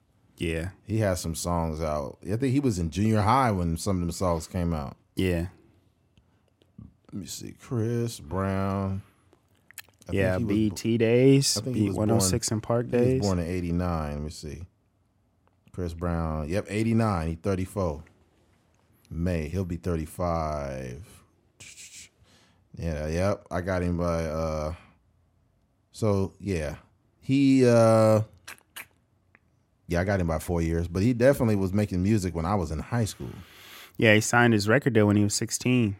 Yeah, he has some songs out. I think he was in junior high when some of them songs came out. Yeah. Let me see, Chris Brown. I yeah, think BT was, days, one hundred and six and Park days. He was born in eighty nine. Let me see, Chris Brown. Yep, eighty nine. He's thirty four. May he'll be thirty five. Yeah, yep. I got him by. Uh, so yeah, he. Uh, yeah, I got him by four years, but he definitely was making music when I was in high school. Yeah, he signed his record deal when he was